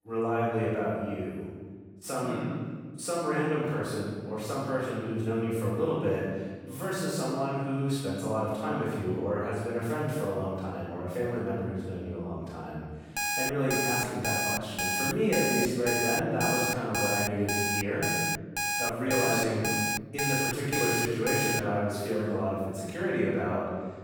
reliably about you some mm some random person or some person who's known you for a little bit versus someone who spends a lot of time with you or has been a friend for a long time or a family member who's known you a long time and really asking that question and for me at least right then that was kind of what I needed to hear of realizing in the particular situation that I was feeling a lot of insecurity about